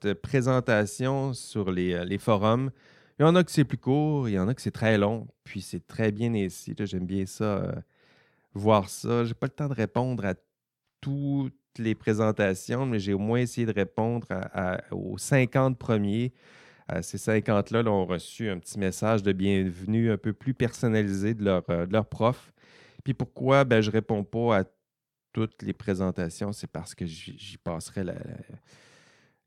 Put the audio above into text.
présentations sur les, euh, les forums. Il y en a que c'est plus court, il y en a que c'est très long, puis c'est très bien ici. Là, j'aime bien ça. Euh, Voir ça. Je n'ai pas le temps de répondre à toutes les présentations, mais j'ai au moins essayé de répondre à, à, aux 50 premiers. À ces 50-là ont reçu un petit message de bienvenue un peu plus personnalisé de leur, euh, de leur prof. Puis pourquoi Bien, je ne réponds pas à toutes les présentations? C'est parce que j'y, j'y passerai la. la...